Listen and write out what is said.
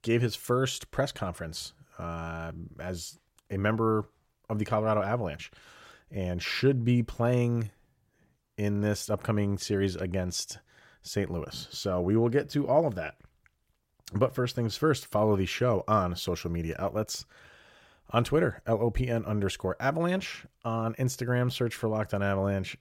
gave his first press conference uh, as a member of the Colorado Avalanche and should be playing in this upcoming series against St. Louis. So we will get to all of that but first things first follow the show on social media outlets on twitter l-o-p-n underscore avalanche on instagram search for lockdown avalanche